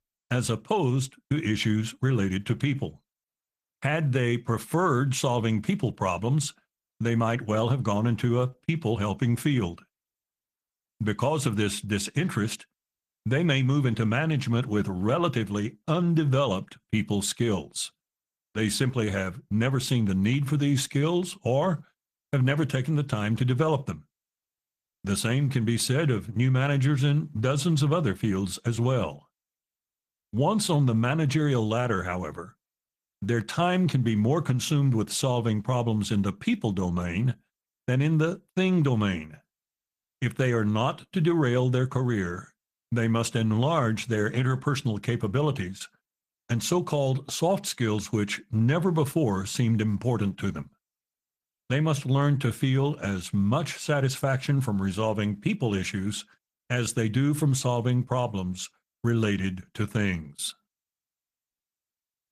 as opposed to issues related to people. Had they preferred solving people problems, they might well have gone into a people helping field. Because of this disinterest, they may move into management with relatively undeveloped people skills. They simply have never seen the need for these skills or have never taken the time to develop them. The same can be said of new managers in dozens of other fields as well. Once on the managerial ladder, however, their time can be more consumed with solving problems in the people domain than in the thing domain. If they are not to derail their career, they must enlarge their interpersonal capabilities and so called soft skills, which never before seemed important to them. They must learn to feel as much satisfaction from resolving people issues as they do from solving problems related to things.